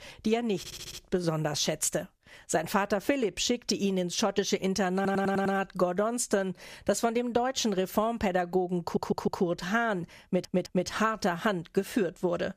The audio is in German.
die er nicht besonders schätzte. Sein Vater Philipp schickte ihn ins schottische Internat Gordonston, das von dem deutschen Reformpädagogen Kurt Hahn mit harter Hand geführt wurde.